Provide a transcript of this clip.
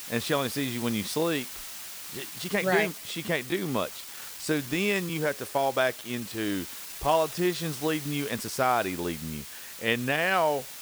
and she only sees you when you sleep. She, she can't right. do, she can't do much so then you have to fall back into politicians leading you and society leading you and now